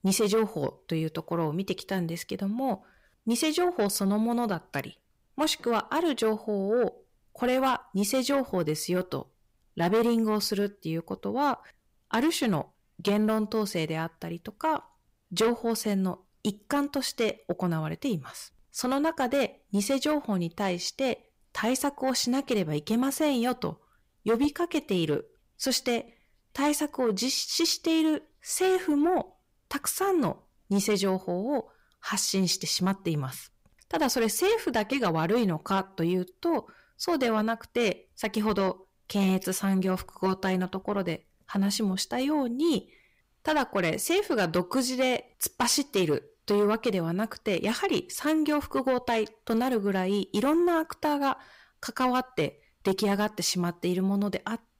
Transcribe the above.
偽情報というところを見てきたんですけども偽情報そのものだったりもしくはある情報を「これは偽情報ですよ」とラベリングをするっていうことはある種の言論統制であったりとか情報戦の一環として行われています。その中で偽情報に対して対策をしなければいけませんよと呼びかけているそして対策を実施している政府もたくさんの偽情報を発信してしまっていますただそれ政府だけが悪いのかというとそうではなくて先ほど検閲産業複合体のところで話もしたようにただこれ政府が独自で突っ走っているというわけではなくてやはり産業複合体となるぐらいいろんなアクターが関わって出来上がってしまっているものであっ